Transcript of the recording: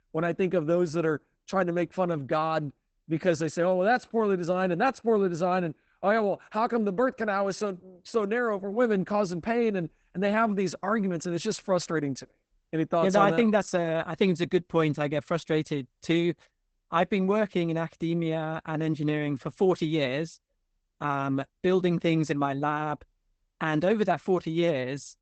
when I think of those that are trying to make fun of God because they say, "Oh, well, that's poorly designed, and that's poorly designed, and oh yeah, well, how come the birth canal is so so narrow for women, causing pain, and and they have these arguments, and it's just frustrating to me." Any thoughts? Yeah, no, on I that? think that's a. I think it's a good point. I get frustrated too. I've been working in academia and engineering for forty years, um, building things in my lab, and over that forty years.